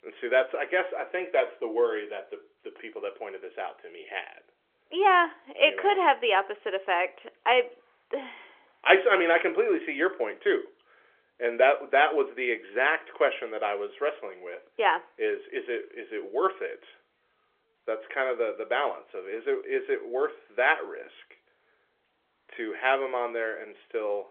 and see, that's, i guess, i think that's the worry that the, the people that pointed this out to me had. Yeah, it you know could what? have the opposite effect. I I I mean I completely see your point too. And that that was the exact question that I was wrestling with. Yeah. Is is it is it worth it? That's kind of the the balance of is it is it worth that risk to have them on there and still